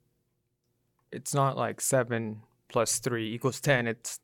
It's not like seven plus three equals 10, it's